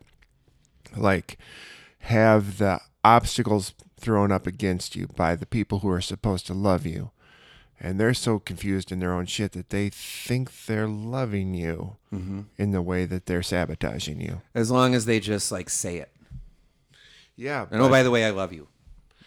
like have the obstacles thrown up against you by the people who are supposed to love you and they're so confused in their own shit that they think they're loving you mm-hmm. in the way that they're sabotaging you as long as they just like say it yeah but, and oh by the way i love you